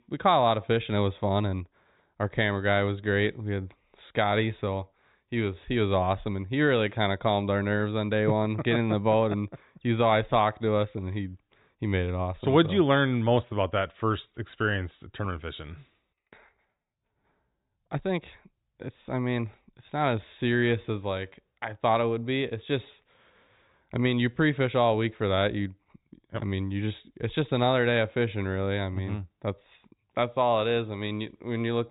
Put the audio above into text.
we caught a lot of fish and it was fun. And our camera guy was great. We had Scotty, so he was he was awesome and he really kind of calmed our nerves on day one. getting in the boat and he's always talking to us and he. He made it awesome. So, what did so. you learn most about that first experience tournament fishing? I think it's. I mean, it's not as serious as like I thought it would be. It's just, I mean, you pre fish all week for that. You, yep. I mean, you just. It's just another day of fishing, really. I mean, mm-hmm. that's that's all it is. I mean, you, when you look